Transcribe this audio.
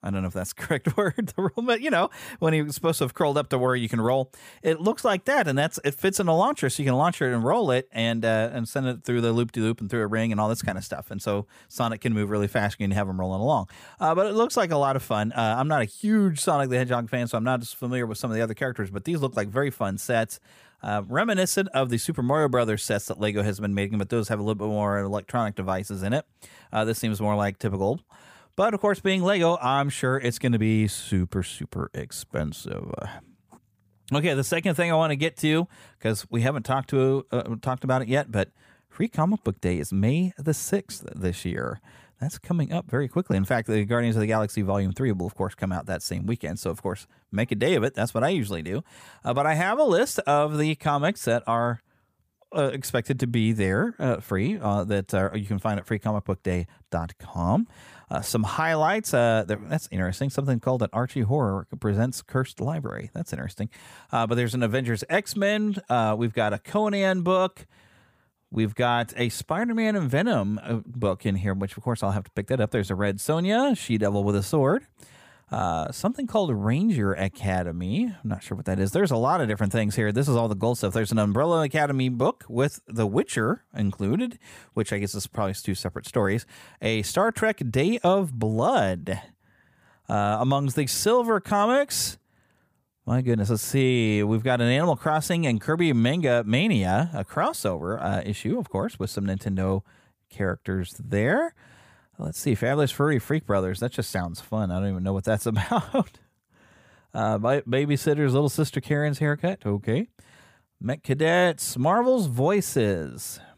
I don't know if that's the correct word, The but you know, when he's supposed to have curled up to where you can roll. It looks like that, and that's it fits in a launcher, so you can launch it and roll it, and uh, and send it through the loop de loop and through a ring and all this kind of stuff. And so Sonic can move really fast and you can have him rolling along. Uh, but it looks like a lot of fun. Uh, I'm not a huge Sonic the Hedgehog fan, so I'm not as familiar with some of the other characters. But these look like very fun sets. Uh, reminiscent of the Super Mario Brothers sets that Lego has been making, but those have a little bit more electronic devices in it. Uh, this seems more like typical, but of course, being Lego, I'm sure it's going to be super, super expensive. Okay, the second thing I want to get to because we haven't talked to uh, talked about it yet, but Free Comic Book Day is May the sixth this year that's coming up very quickly in fact the guardians of the galaxy volume three will of course come out that same weekend so of course make a day of it that's what i usually do uh, but i have a list of the comics that are uh, expected to be there uh, free uh, that uh, you can find at freecomicbookday.com uh, some highlights uh, that's interesting something called an archie horror presents cursed library that's interesting uh, but there's an avengers x-men uh, we've got a conan book We've got a Spider Man and Venom book in here, which of course I'll have to pick that up. There's a Red Sonya, She Devil with a Sword. Uh, something called Ranger Academy. I'm not sure what that is. There's a lot of different things here. This is all the gold stuff. There's an Umbrella Academy book with The Witcher included, which I guess is probably two separate stories. A Star Trek Day of Blood uh, amongst the Silver Comics. My goodness, let's see. We've got an Animal Crossing and Kirby Manga Mania, a crossover uh, issue, of course, with some Nintendo characters there. Let's see, Fabulous Furry Freak Brothers. That just sounds fun. I don't even know what that's about. My uh, babysitter's little sister Karen's haircut. Okay, Met Cadets, Marvel's Voices.